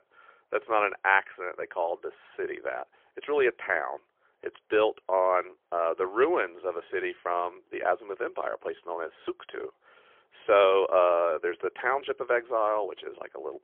that's not an accident. They called the city that it's really a town, it's built on uh, the ruins of a city from the Azimuth Empire, a place known as Suktu. So, uh, there's the township of exile, which is like a little